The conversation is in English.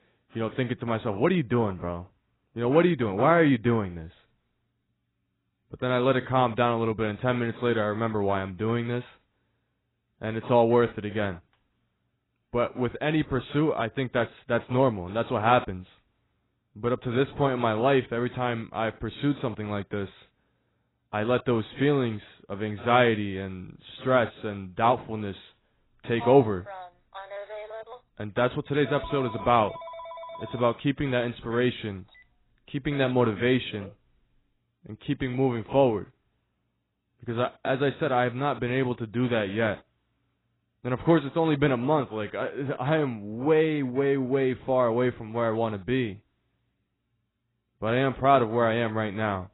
you know, thinking to myself, "What are you doing, bro? You know what are you doing? Why are you doing this?" but then i let it calm down a little bit and 10 minutes later i remember why i'm doing this and it's all worth it again but with any pursuit i think that's, that's normal and that's what happens but up to this point in my life every time i've pursued something like this i let those feelings of anxiety and stress and doubtfulness take over and that's what today's episode is about it's about keeping that inspiration keeping that motivation and keeping moving forward. Because I, as I said, I have not been able to do that yet. And of course, it's only been a month. Like, I, I am way, way, way far away from where I want to be. But I am proud of where I am right now.